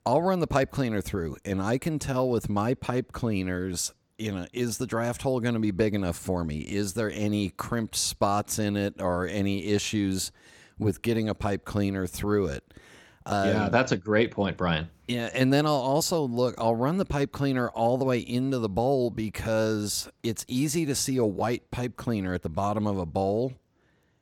I'll run the pipe cleaner through, and I can tell with my pipe cleaners. You know, is the draft hole going to be big enough for me? Is there any crimped spots in it or any issues with getting a pipe cleaner through it? Uh, yeah, that's a great point, Brian. Yeah, and then I'll also look. I'll run the pipe cleaner all the way into the bowl because it's easy to see a white pipe cleaner at the bottom of a bowl,